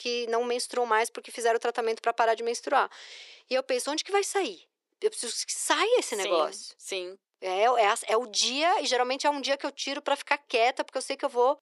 não menstruam mais porque fizeram o tratamento para parar de menstruar. E eu penso, onde que vai sair? Eu preciso que saia esse negócio. Sim, sim. É, é É o dia, e geralmente é um dia que eu tiro para ficar quieta, porque eu sei que eu vou